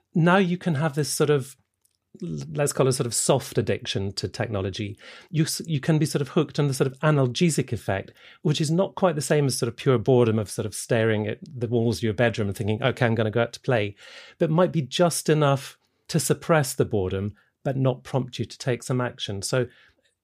now you can have this sort of Let's call a sort of soft addiction to technology. You you can be sort of hooked on the sort of analgesic effect, which is not quite the same as sort of pure boredom of sort of staring at the walls of your bedroom and thinking, "Okay, I'm going to go out to play," but might be just enough to suppress the boredom, but not prompt you to take some action. So,